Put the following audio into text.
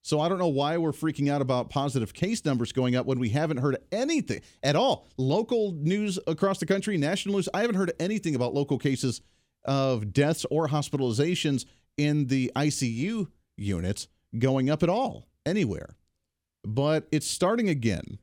So, I don't know why we're freaking out about positive case numbers going up when we haven't heard anything at all. Local news across the country, national news, I haven't heard anything about local cases of deaths or hospitalizations in the ICU units going up at all anywhere. But it's starting again.